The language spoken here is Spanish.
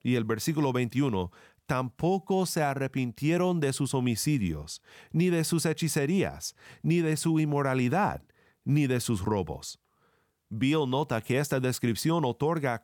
Y el versículo 21, tampoco se arrepintieron de sus homicidios, ni de sus hechicerías, ni de su inmoralidad. Ni de sus robos. Bill nota que esta descripción otorga